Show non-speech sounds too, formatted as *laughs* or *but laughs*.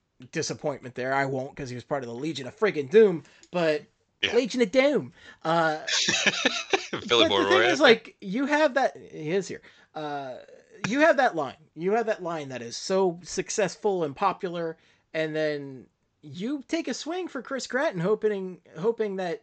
disappointment there. I won't because he was part of the Legion of Friggin' Doom. But, Legion yeah. a doom. Uh Philip *laughs* *but laughs* like you have that he is here. Uh, you have that line. You have that line that is so successful and popular, and then you take a swing for Chris Granton hoping hoping that